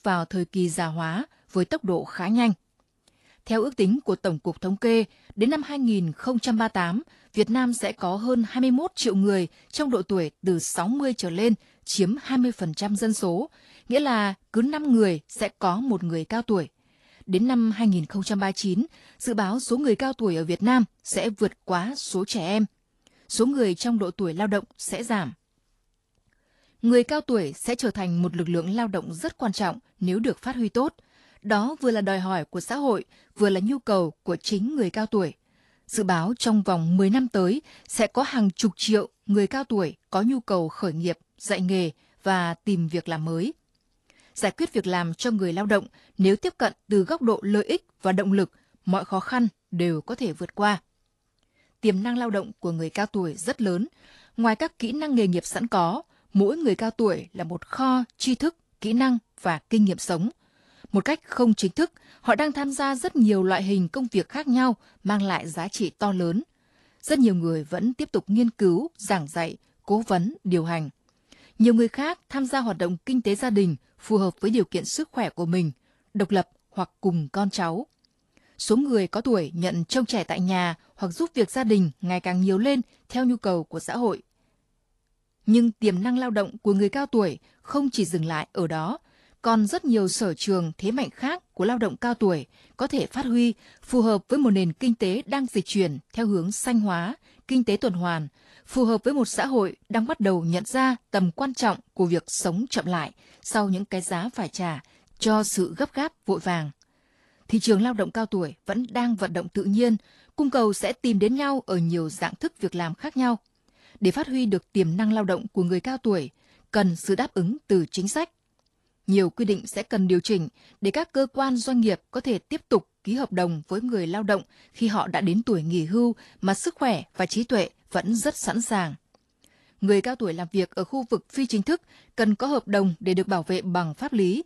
vào thời kỳ già hóa với tốc độ khá nhanh. Theo ước tính của Tổng cục Thống kê, đến năm 2038, Việt Nam sẽ có hơn 21 triệu người trong độ tuổi từ 60 trở lên, chiếm 20% dân số, nghĩa là cứ 5 người sẽ có một người cao tuổi. Đến năm 2039, dự báo số người cao tuổi ở Việt Nam sẽ vượt quá số trẻ em. Số người trong độ tuổi lao động sẽ giảm. Người cao tuổi sẽ trở thành một lực lượng lao động rất quan trọng nếu được phát huy tốt. Đó vừa là đòi hỏi của xã hội, vừa là nhu cầu của chính người cao tuổi. Dự báo trong vòng 10 năm tới sẽ có hàng chục triệu người cao tuổi có nhu cầu khởi nghiệp, dạy nghề và tìm việc làm mới giải quyết việc làm cho người lao động nếu tiếp cận từ góc độ lợi ích và động lực, mọi khó khăn đều có thể vượt qua. Tiềm năng lao động của người cao tuổi rất lớn, ngoài các kỹ năng nghề nghiệp sẵn có, mỗi người cao tuổi là một kho tri thức, kỹ năng và kinh nghiệm sống. Một cách không chính thức, họ đang tham gia rất nhiều loại hình công việc khác nhau, mang lại giá trị to lớn. Rất nhiều người vẫn tiếp tục nghiên cứu, giảng dạy, cố vấn, điều hành nhiều người khác tham gia hoạt động kinh tế gia đình phù hợp với điều kiện sức khỏe của mình độc lập hoặc cùng con cháu số người có tuổi nhận trông trẻ tại nhà hoặc giúp việc gia đình ngày càng nhiều lên theo nhu cầu của xã hội nhưng tiềm năng lao động của người cao tuổi không chỉ dừng lại ở đó còn rất nhiều sở trường thế mạnh khác của lao động cao tuổi có thể phát huy phù hợp với một nền kinh tế đang dịch chuyển theo hướng xanh hóa kinh tế tuần hoàn phù hợp với một xã hội đang bắt đầu nhận ra tầm quan trọng của việc sống chậm lại sau những cái giá phải trả cho sự gấp gáp vội vàng thị trường lao động cao tuổi vẫn đang vận động tự nhiên cung cầu sẽ tìm đến nhau ở nhiều dạng thức việc làm khác nhau để phát huy được tiềm năng lao động của người cao tuổi cần sự đáp ứng từ chính sách nhiều quy định sẽ cần điều chỉnh để các cơ quan doanh nghiệp có thể tiếp tục ký hợp đồng với người lao động khi họ đã đến tuổi nghỉ hưu mà sức khỏe và trí tuệ vẫn rất sẵn sàng. Người cao tuổi làm việc ở khu vực phi chính thức cần có hợp đồng để được bảo vệ bằng pháp lý,